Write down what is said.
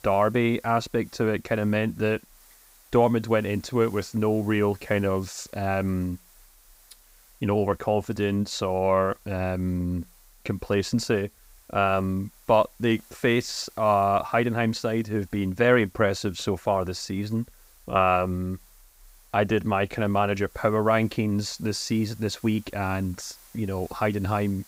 derby aspect to it kind of meant that Dortmund went into it with no real kind of um, you know overconfidence or um, complacency um, but they face uh, Heidenheim side who have been very impressive so far this season um, I did my kind of manager power rankings this season, this week, and, you know, Heidenheim